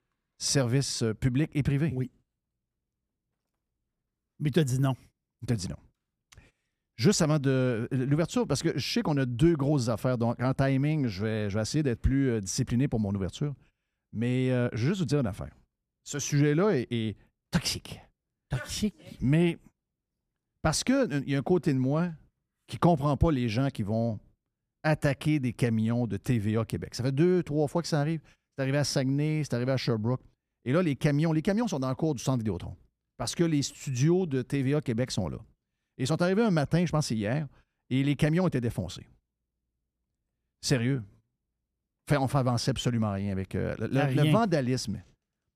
services publics et privés. Oui. Mais il t'a dit non. Il dit non. Juste avant de. L'ouverture, parce que je sais qu'on a deux grosses affaires. Donc, en timing, je vais, je vais essayer d'être plus discipliné pour mon ouverture. Mais je euh, vais juste vous dire une affaire. Ce sujet-là est, est toxique. toxique. Toxique. Mais parce qu'il y a un côté de moi qui ne comprend pas les gens qui vont attaquer des camions de TVA Québec. Ça fait deux, trois fois que ça arrive. C'est arrivé à Saguenay, c'est arrivé à Sherbrooke. Et là, les camions, les camions sont dans le cours du centre vidéotron parce que les studios de TVA Québec sont là. Ils sont arrivés un matin, je pense que c'est hier, et les camions étaient défoncés. Sérieux. Enfin, on fait avancer absolument rien avec euh, le, le, rien. le vandalisme.